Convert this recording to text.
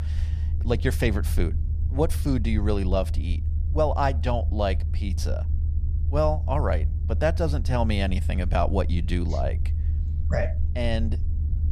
like your favorite food. What food do you really love to eat? Well, I don't like pizza. Well, all right. But that doesn't tell me anything about what you do like. Right and